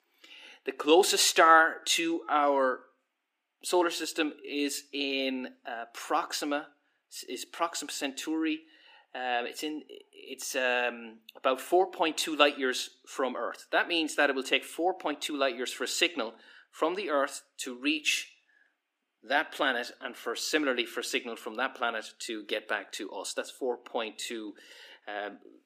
the closest star to our solar system is in uh, proxima is proxima centauri um, it's in it's um, about four point two light years from Earth. That means that it will take four point two light years for a signal from the Earth to reach that planet, and for similarly for a signal from that planet to get back to us. That's four point